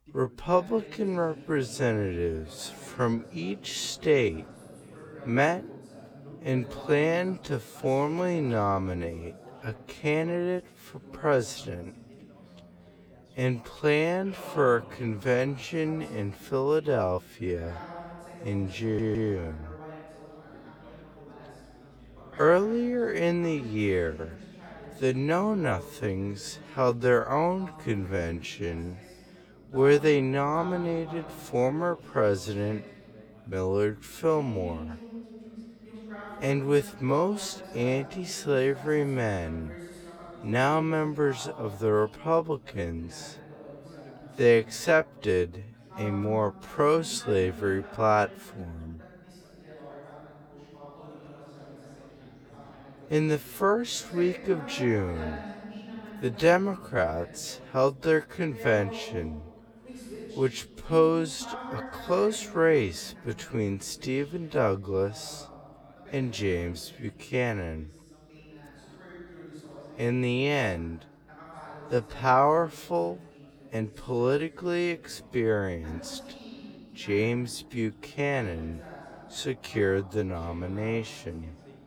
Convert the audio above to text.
Republican representatives from each state met and planned to formally nominate a candidate for president, and planned for a convention in Philadelphia in June. Earlier in the year, the Know Nothings held their own convention where they nominated former President Millard Fillmore, and with most anti slavery men. Now, members of the Republicans, they accepted a more pro slavery platform. In the first week of June, the Democrats held their convention, which posed a close race between Stephen Douglas and James Buchanan. In the end, the powerful and politically experienced James Buchanan secured the nomination.